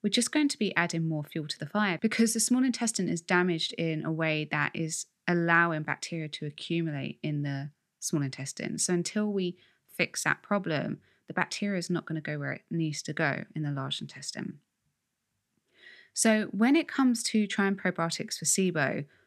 we're just going to be adding more fuel to the fire because the small intestine is damaged in a way that is allowing bacteria to accumulate in the small intestine. So until we fix that problem, the bacteria is not going to go where it needs to go in the large intestine. So when it comes to trying probiotics for SIBO,